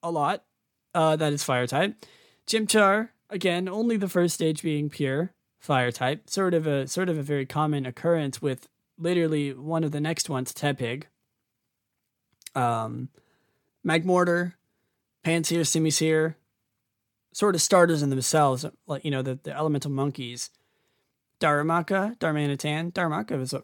a lot. Uh that is fire type. Chimchar, again, only the first stage being pure fire type. Sort of a sort of a very common occurrence with literally one of the next ones Tepig. Um Magmortar, Pansear, Simisear. Sort of starters in themselves, like you know the, the elemental monkeys, Darumaka, Darmanitan, Darumaka is what